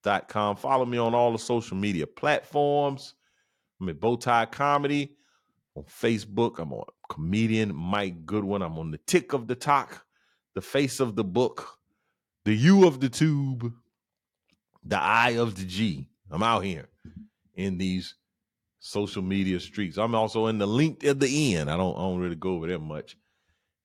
follow me on all the social media platforms i'm at bowtie comedy I'm on facebook i'm on comedian mike goodwin i'm on the tick of the Talk, the face of the book the you of the tube the eye of the G. I'm out here in these social media streets. I'm also in the link at the end. I don't, I don't really go over there much.